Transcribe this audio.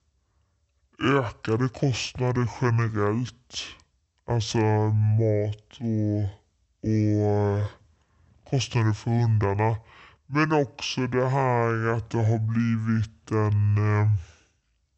eh, ökade kostnader generellt, alltså mat och, och kostnader för hundarna. Men också det här att det har blivit en eh,